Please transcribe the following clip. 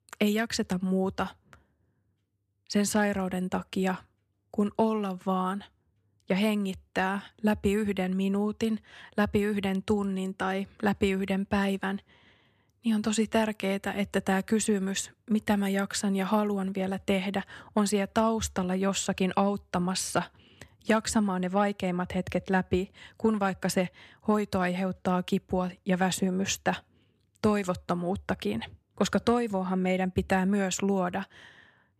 jakseta muuta sen sairauden takia kuin olla vaan ja hengittää läpi yhden minuutin, läpi yhden tunnin tai läpi yhden päivän, niin on tosi tärkeää, että tämä kysymys, mitä mä jaksan ja haluan vielä tehdä, on siellä taustalla jossakin auttamassa jaksamaan ne vaikeimmat hetket läpi, kun vaikka se hoito aiheuttaa kipua ja väsymystä, toivottomuuttakin. Koska toivoahan meidän pitää myös luoda,